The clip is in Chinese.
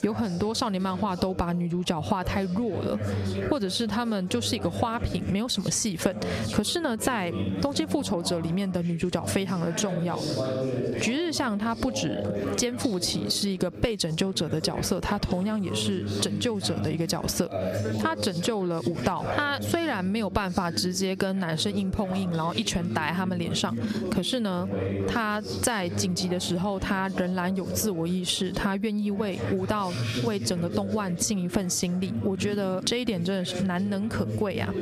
有很多少年漫画都把女主角画太弱了，或者是他们就是一个花瓶，没有什么戏份。可是呢，在《东京复仇者》里面的女主角非常的重要，菊日向她不止肩负起是一个被拯救者的角色，她同样也是拯救者的一个角色。他拯救了悟道。他虽然没有办法直接跟男生硬碰硬，然后一拳打在他们脸上，可是呢，他在紧急的时候，他仍然有自我意识，他愿意为悟道、为整个动漫尽一份心力。我觉得这一点真的是难能可贵啊